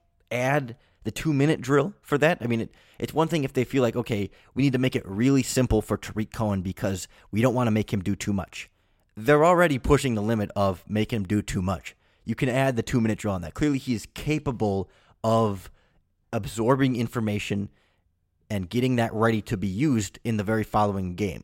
add the two minute drill for that i mean it, it's one thing if they feel like okay we need to make it really simple for tariq cohen because we don't want to make him do too much they're already pushing the limit of making him do too much. You can add the two minute draw on that. Clearly, he is capable of absorbing information and getting that ready to be used in the very following